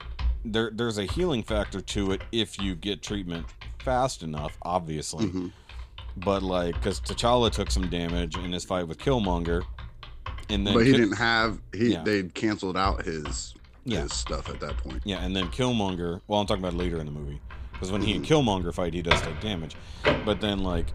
there there's a healing factor to it if you get treatment fast enough, obviously. Mm-hmm. But like, because T'Challa took some damage in his fight with Killmonger, and then but he kid- didn't have he yeah. they canceled out his yeah. his stuff at that point. Yeah, and then Killmonger, well, I'm talking about later in the movie because when mm-hmm. he and Killmonger fight, he does take damage, but then like